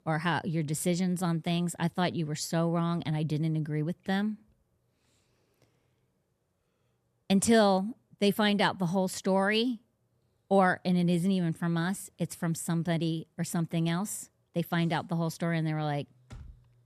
or how your decisions on things. I thought you were so wrong and I didn't agree with them. Until they find out the whole story, or, and it isn't even from us, it's from somebody or something else. They find out the whole story and they were like,